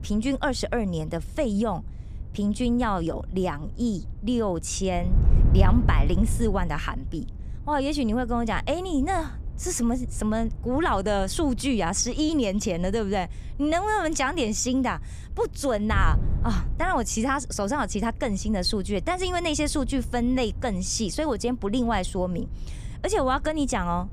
平均二十二年的费用，平均要有两亿六千两百零四万的韩币。哇，也许你会跟我讲，哎、欸，你那。是什么什么古老的数据啊？十一年前的，对不对？你能不能讲点新的、啊？不准呐啊,啊！当然，我其他手上有其他更新的数据，但是因为那些数据分类更细，所以我今天不另外说明。而且我要跟你讲哦